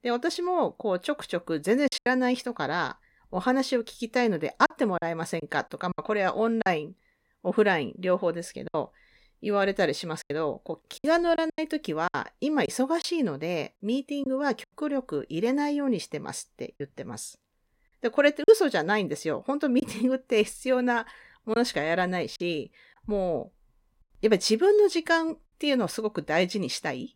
で、私もこうちょくちょく全然知らない人からお話を聞きたいので会ってもらえませんかとか、まあこれはオンライン、オフライン両方ですけど、言われたりしますけど、気が乗らないときは、今忙しいので、ミーティングは極力入れないようにしてますって言ってます。これって嘘じゃないんですよ。本当ミーティングって必要なものしかやらないし、もう、やっぱり自分の時間っていうのをすごく大事にしたい